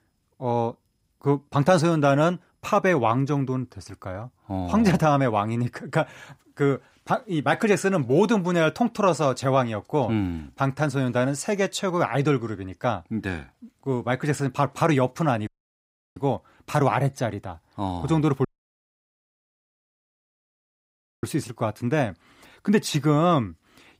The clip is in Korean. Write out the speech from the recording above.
네. 어그 방탄소년단은 팝의 왕 정도는 됐을까요? 어. 황제 다음에 왕이니까 그러니까 그. 이 마이클 잭슨은 모든 분야를 통틀어서 제왕이었고 음. 방탄소년단은 세계 최고의 아이돌 그룹이니까. 네. 그 마이클 잭슨 은 바로 옆은 아니고 바로 아랫 자리다. 어. 그 정도로 볼수 있을 것 같은데. 근데 지금